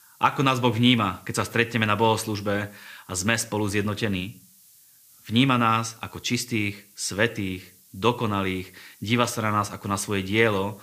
Ako nás Boh vníma, keď sa stretneme na bohoslužbe a sme spolu zjednotení? Vníma nás ako čistých, svetých, dokonalých, díva sa na nás ako na svoje dielo